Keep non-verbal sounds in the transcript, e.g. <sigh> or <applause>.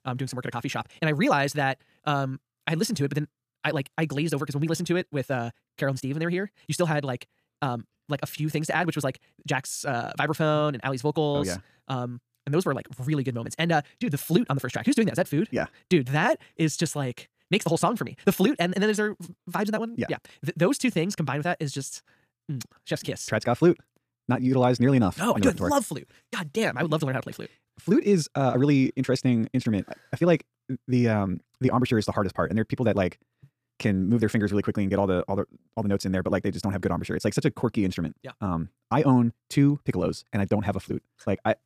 um, doing some work at a coffee shop, and I realized that um, I had listened to it, but then I like I glazed over because when we listened to it with uh, Carol and Steve when they were here, you still had like um, like a few things to add, which was like Jack's uh, vibraphone and Allie's vocals. Oh, yeah. Um. And those were like really good moments. And, uh, dude, the flute on the first track—Who's doing that? Is that food? Yeah, dude, that is just like makes the whole song for me. The flute, and and then is there vibes in that one? Yeah, yeah. Th- those two things combined with that is just mm, Chef's Kiss, Treads got flute, not utilized nearly enough. No, dude, I do love flute. God damn, I would <laughs> love to learn how to play flute flute is uh, a really interesting instrument I, I feel like the um the embouchure is the hardest part and there are people that like can move their fingers really quickly and get all the all the all the notes in there but like they just don't have good embouchure it's like such a quirky instrument yeah um i own two piccolos and i don't have a flute like i